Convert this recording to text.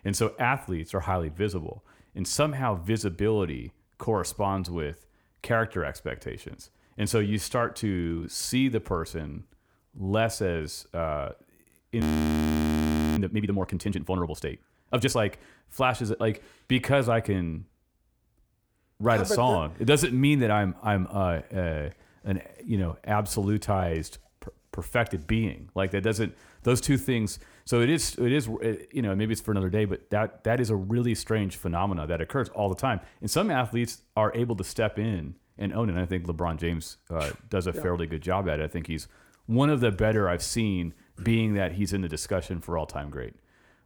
and so athletes are highly visible, and somehow visibility corresponds with character expectations, and so you start to see the person less as uh, in the maybe the more contingent, vulnerable state of just like. Flashes it like because I can write a yeah, song. The, it doesn't mean that I'm I'm an you know absolutized perfected being like that doesn't those two things. So it is it is it, you know maybe it's for another day, but that that is a really strange phenomena that occurs all the time. And some athletes are able to step in and own it. And I think LeBron James uh, does a yeah. fairly good job at it. I think he's one of the better I've seen. Being that he's in the discussion for all time great,